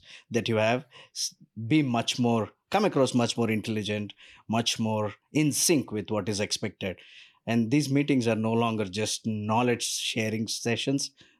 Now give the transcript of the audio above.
that you have be much more come across much more intelligent much more in sync with what is expected and these meetings are no longer just knowledge sharing sessions